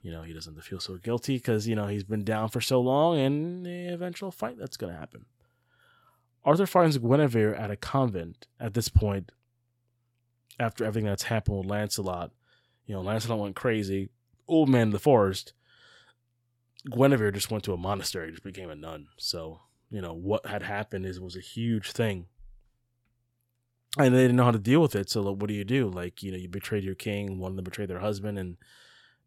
you know he doesn't feel so guilty because you know he's been down for so long and the eventual fight that's going to happen arthur finds guinevere at a convent at this point after everything that's happened with Lancelot, you know Lancelot went crazy. Old man in the forest. Guinevere just went to a monastery, just became a nun. So you know what had happened is was a huge thing, and they didn't know how to deal with it. So like, what do you do? Like you know you betrayed your king. One of them betrayed their husband, and